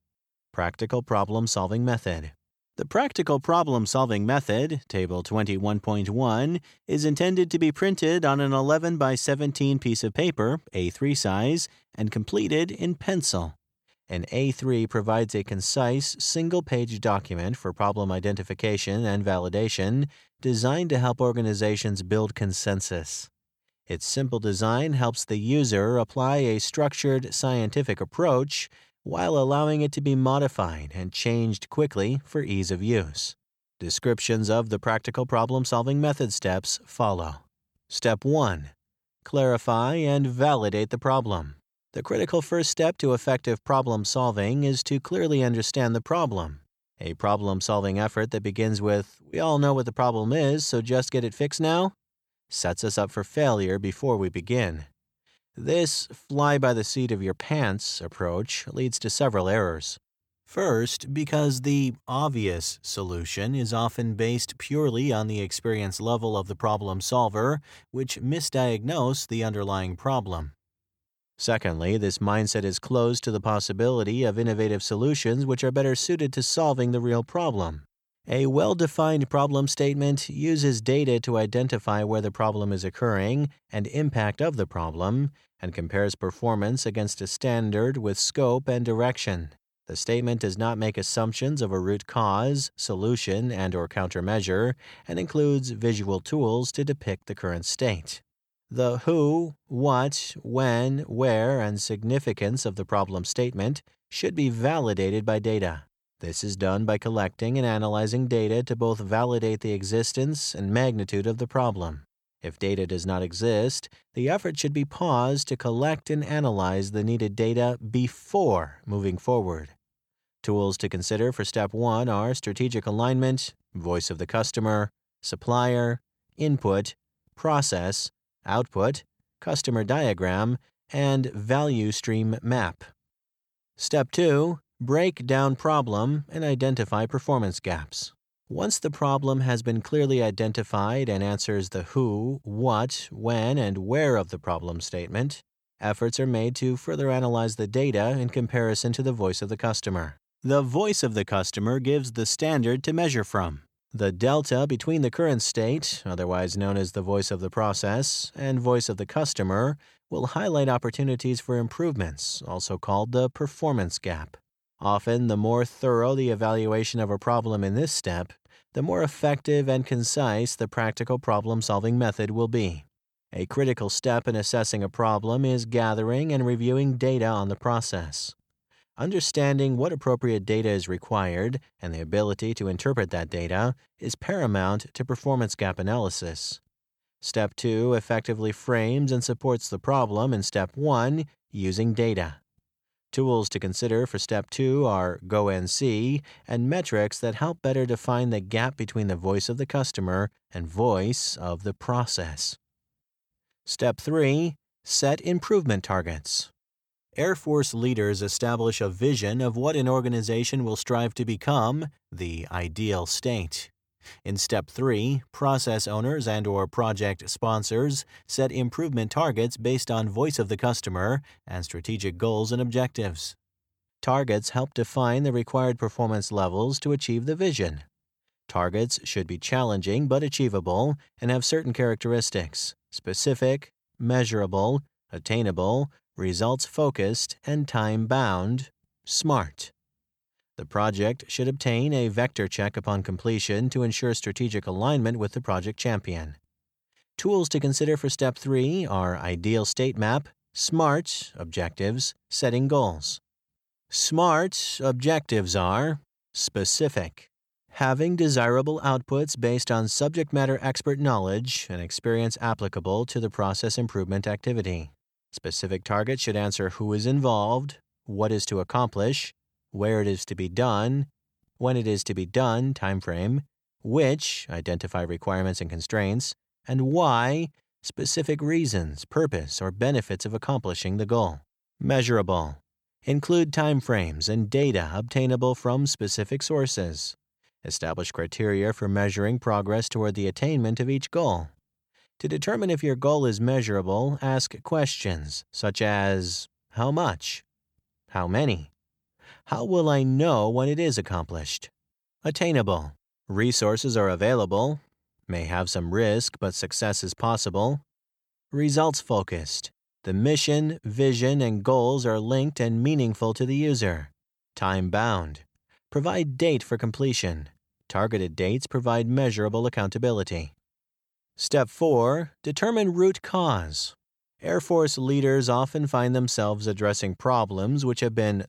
Practical Problem Solving Method the practical problem solving method, Table 21.1, is intended to be printed on an 11 by 17 piece of paper, A3 size, and completed in pencil. An A3 provides a concise, single page document for problem identification and validation, designed to help organizations build consensus. Its simple design helps the user apply a structured scientific approach. While allowing it to be modified and changed quickly for ease of use. Descriptions of the practical problem solving method steps follow. Step 1 Clarify and validate the problem. The critical first step to effective problem solving is to clearly understand the problem. A problem solving effort that begins with, we all know what the problem is, so just get it fixed now, sets us up for failure before we begin. This fly by the seat of your pants approach leads to several errors. First, because the obvious solution is often based purely on the experience level of the problem solver, which misdiagnose the underlying problem. Secondly, this mindset is closed to the possibility of innovative solutions which are better suited to solving the real problem. A well-defined problem statement uses data to identify where the problem is occurring and impact of the problem, and compares performance against a standard with scope and direction. The statement does not make assumptions of a root cause, solution, and/or countermeasure, and includes visual tools to depict the current state. The who, what, when, where, and significance of the problem statement should be validated by data. This is done by collecting and analyzing data to both validate the existence and magnitude of the problem. If data does not exist, the effort should be paused to collect and analyze the needed data before moving forward. Tools to consider for step one are strategic alignment, voice of the customer, supplier, input, process, output, customer diagram, and value stream map. Step two break down problem and identify performance gaps once the problem has been clearly identified and answers the who, what, when, and where of the problem statement efforts are made to further analyze the data in comparison to the voice of the customer the voice of the customer gives the standard to measure from the delta between the current state otherwise known as the voice of the process and voice of the customer will highlight opportunities for improvements also called the performance gap Often, the more thorough the evaluation of a problem in this step, the more effective and concise the practical problem solving method will be. A critical step in assessing a problem is gathering and reviewing data on the process. Understanding what appropriate data is required and the ability to interpret that data is paramount to performance gap analysis. Step 2 effectively frames and supports the problem in Step 1 using data tools to consider for step two are go and see and metrics that help better define the gap between the voice of the customer and voice of the process step three set improvement targets air force leaders establish a vision of what an organization will strive to become the ideal state in step 3 process owners and or project sponsors set improvement targets based on voice of the customer and strategic goals and objectives targets help define the required performance levels to achieve the vision targets should be challenging but achievable and have certain characteristics specific measurable attainable results focused and time bound smart the project should obtain a vector check upon completion to ensure strategic alignment with the project champion. Tools to consider for step three are ideal state map, SMART objectives, setting goals. SMART objectives are specific, having desirable outputs based on subject matter expert knowledge and experience applicable to the process improvement activity. Specific targets should answer who is involved, what is to accomplish where it is to be done when it is to be done time frame which identify requirements and constraints and why specific reasons purpose or benefits of accomplishing the goal measurable include time frames and data obtainable from specific sources establish criteria for measuring progress toward the attainment of each goal to determine if your goal is measurable ask questions such as how much how many how will I know when it is accomplished? Attainable. Resources are available. May have some risk, but success is possible. Results focused. The mission, vision, and goals are linked and meaningful to the user. Time bound. Provide date for completion. Targeted dates provide measurable accountability. Step four, determine root cause. Air Force leaders often find themselves addressing problems which have been